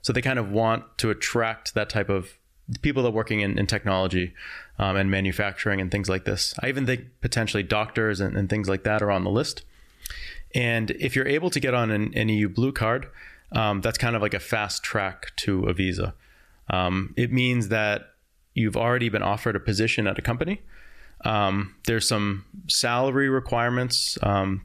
So, they kind of want to attract that type of people that are working in, in technology um, and manufacturing and things like this. I even think potentially doctors and, and things like that are on the list. And if you're able to get on an, an EU blue card, um, that's kind of like a fast track to a visa. Um, it means that you've already been offered a position at a company. Um, there's some. Salary requirements um,